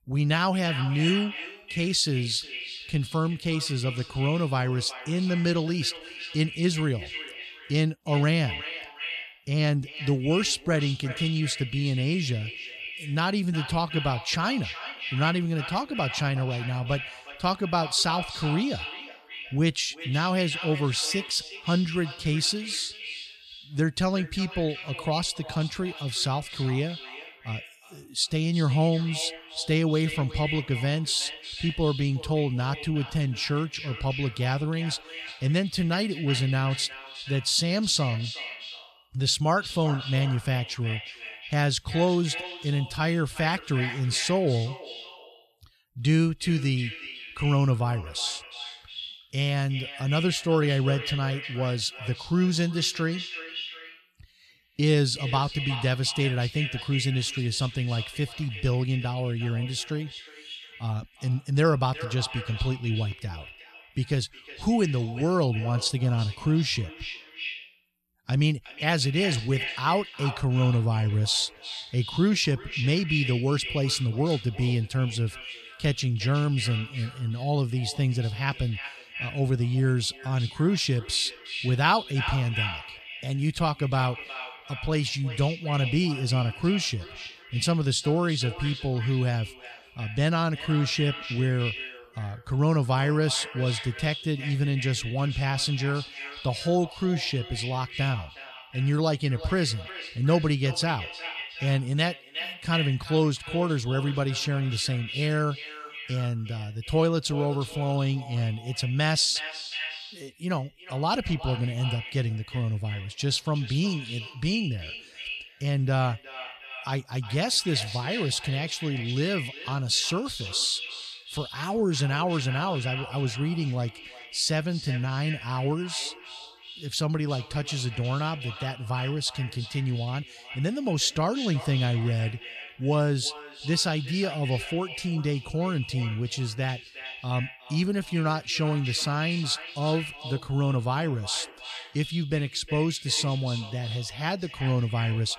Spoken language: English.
We now have new cases, confirmed cases of the coronavirus in the Middle East, in Israel. In Iran. And the worst spreading continues to be in Asia, not even to talk about China. We're not even going to talk about China right now, but talk about South Korea, which now has over 600 cases. They're telling people across the country of South Korea uh, stay in your homes, stay away from public events. People are being told not to attend church or public gatherings. And then tonight it was announced. That Samsung, the smartphone manufacturer, has closed an entire factory in Seoul due to the coronavirus. And another story I read tonight was the cruise industry is about to be devastated. I think the cruise industry is something like $50 billion a year industry. Uh, and, and they're about to just be completely wiped out because who in the world wants to get on a cruise ship? I mean, as it is, without a coronavirus, a cruise ship may be the worst place in the world to be in terms of catching germs and, and, and all of these things that have happened uh, over the years on cruise ships without a pandemic. And you talk about a place you don't want to be is on a cruise ship. And some of the stories of people who have uh, been on a cruise ship where. Uh, coronavirus was detected even in just one passenger the whole cruise ship is locked down and you're like in a prison and nobody gets out and in that kind of enclosed quarters where everybody's sharing the same air and uh, the toilets are overflowing and it's a mess you know a lot of people are going to end up getting the coronavirus just from being it, being there and uh, I, I guess this virus can actually live on a surface for hours and hours and hours I, w- I was reading like seven to nine hours if somebody like touches a doorknob that that virus can continue on and then the most startling thing i read was this idea of a 14-day quarantine which is that um, even if you're not showing the signs of the coronavirus if you've been exposed to someone that has had the coronavirus